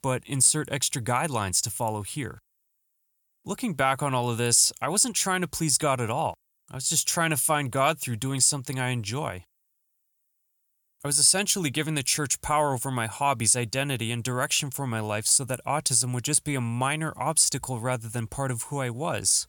but insert extra guidelines to follow here. Looking back on all of this, I wasn't trying to please God at all. I was just trying to find God through doing something I enjoy. I was essentially giving the church power over my hobbies, identity, and direction for my life so that autism would just be a minor obstacle rather than part of who I was.